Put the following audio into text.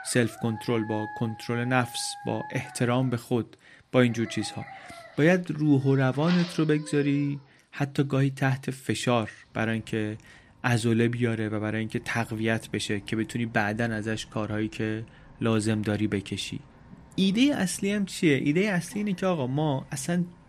سلف کنترل با کنترل نفس با احترام به خود با اینجور چیزها باید روح و روانت رو بگذاری حتی گاهی تحت فشار برای اینکه عزله بیاره و برای اینکه تقویت بشه که بتونی بعدا ازش کارهایی که لازم داری بکشی ایده اصلی هم چیه ایده اصلی اینه که آقا ما اصلا